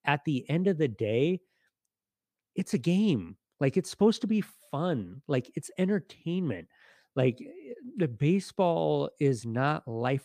At the end of the day, it's a game. Like it's supposed to be fun, like it's entertainment. Like the baseball is not